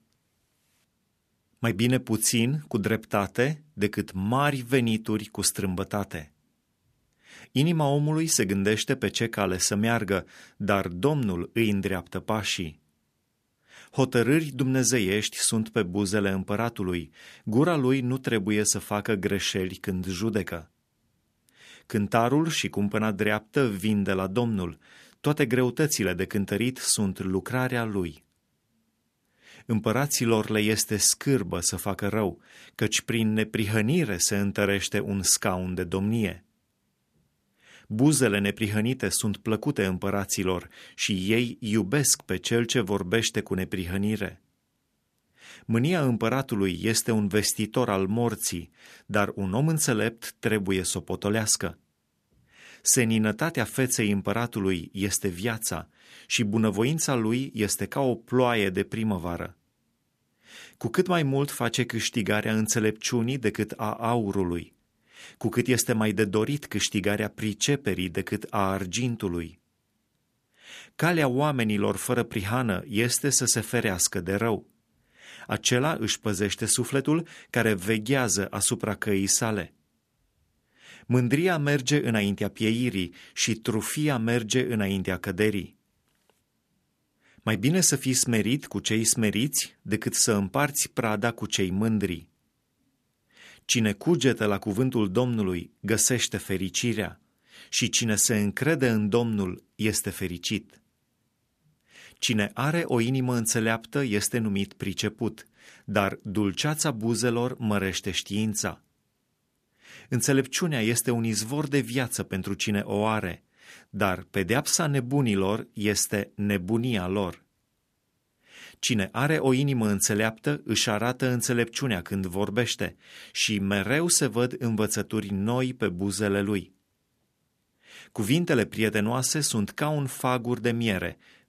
mai bine puțin cu dreptate decât mari venituri cu strâmbătate. Inima omului se gândește pe ce cale să meargă, dar Domnul îi îndreaptă pașii. Hotărâri dumnezeiești sunt pe buzele împăratului, gura lui nu trebuie să facă greșeli când judecă. Cântarul și cumpâna dreaptă vin de la Domnul, toate greutățile de cântărit sunt lucrarea lui. Împăraților le este scârbă să facă rău, căci prin neprihănire se întărește un scaun de domnie. Buzele neprihănite sunt plăcute împăraților, și ei iubesc pe cel ce vorbește cu neprihănire. Mânia împăratului este un vestitor al morții, dar un om înțelept trebuie să o potolească seninătatea feței împăratului este viața și bunăvoința lui este ca o ploaie de primăvară. Cu cât mai mult face câștigarea înțelepciunii decât a aurului, cu cât este mai de dorit câștigarea priceperii decât a argintului. Calea oamenilor fără prihană este să se ferească de rău. Acela își păzește sufletul care veghează asupra căii sale. Mândria merge înaintea pieirii, și trufia merge înaintea căderii. Mai bine să fii smerit cu cei smeriți decât să împarți prada cu cei mândri. Cine cugete la cuvântul Domnului găsește fericirea, și cine se încrede în Domnul este fericit. Cine are o inimă înțeleaptă este numit priceput, dar dulceața buzelor mărește știința. Înțelepciunea este un izvor de viață pentru cine o are, dar pedeapsa nebunilor este nebunia lor. Cine are o inimă înțeleaptă își arată înțelepciunea când vorbește și mereu se văd învățături noi pe buzele lui. Cuvintele prietenoase sunt ca un fagur de miere,